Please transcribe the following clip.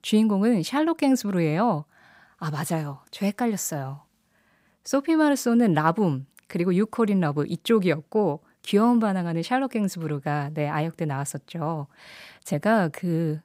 주인공은 샬롯갱스브루예요. 아, 맞아요. 저 헷갈렸어요. 소피마르소는 라붐, 그리고 유콜인 러브 이쪽이었고, 귀여운 반항아는 샬롯갱스브루가, 내아역때 네, 나왔었죠. 제가 그